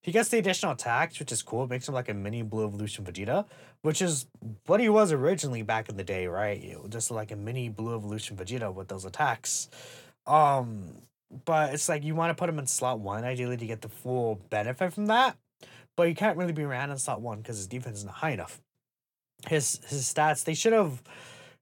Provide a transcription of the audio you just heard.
he gets the additional attacks, which is cool. It makes him like a mini Blue Evolution Vegeta, which is what he was originally back in the day, right? Just like a mini Blue Evolution Vegeta with those attacks. Um But it's like you want to put him in slot one ideally to get the full benefit from that. But you can't really be ran in slot one because his defense is not high enough. His his stats, they should have